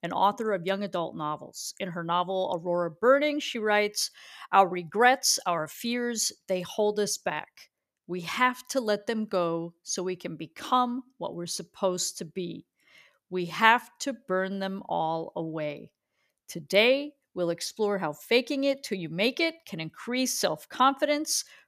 an author of young adult novels. In her novel Aurora Burning, she writes Our regrets, our fears, they hold us back. We have to let them go so we can become what we're supposed to be. We have to burn them all away. Today, we'll explore how faking it till you make it can increase self confidence.